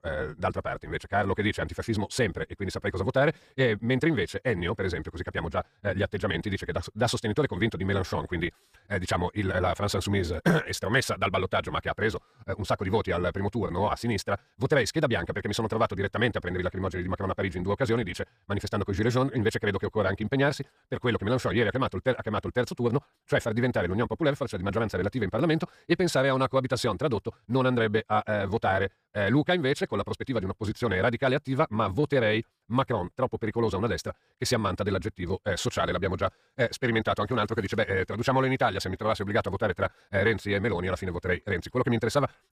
eh, d'altra parte invece Carlo che dice antifascismo sempre e quindi saprei cosa votare e, mentre invece Ennio per esempio così capiamo già gli atteggiamenti, dice che da, da sostenitore convinto di Mélenchon, quindi eh, diciamo il, la France Insoumise estromessa dal ballottaggio ma che ha preso eh, un sacco di voti al primo turno a sinistra, voterei scheda bianca perché mi sono trovato direttamente a prendere i lacrimogeni di Macron a Parigi in due occasioni, dice manifestando con i Gilets Jaunes, invece credo che occorra anche impegnarsi per quello che Mélenchon ieri ha chiamato il, ter- ha chiamato il terzo turno cioè far diventare l'Unione Popolare forza di maggioranza relativa in Parlamento e pensare a una coabitazione tradotto non andrebbe a eh, votare eh, Luca invece con la prospettiva di un'opposizione radicale attiva, ma voterei Macron, troppo pericolosa una destra che si ammanta dell'aggettivo eh, sociale, l'abbiamo già è sperimentato anche un altro che dice: Beh, eh, traduciamolo in Italia. Se mi trovassi obbligato a votare tra eh, Renzi e Meloni, alla fine voterei Renzi. Quello che mi interessava